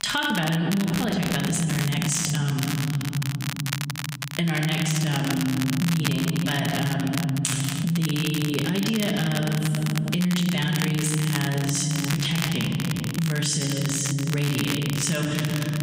talk about and we'll probably talk about this in our next um, in our next um, meeting but um the idea of energy boundaries as protecting versus radiating. So,